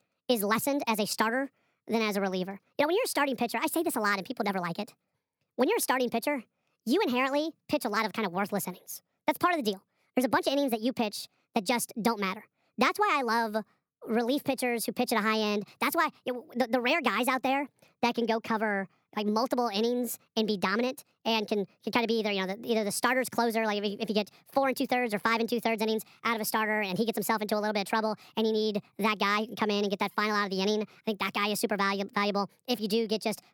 is lessened as a starter than as a reliever. You know, when you're a starting pitcher, I say this a lot and people never like it. When you're a starting pitcher, you inherently pitch a lot of kind of worthless innings. That's part of the deal. There's a bunch of innings that you pitch that just don't matter. That's why I love relief pitchers who pitch at a high end. That's why you know, the, the rare guys out there, that can go cover like multiple innings and be dominant, and can can kind of be either you know the, either the starter's closer. Like if you get four and two thirds or five and two thirds innings out of a starter, and he gets himself into a little bit of trouble, and you need that guy who can come in and get that final out of the inning. I think that guy is super valu- valuable. If you do get just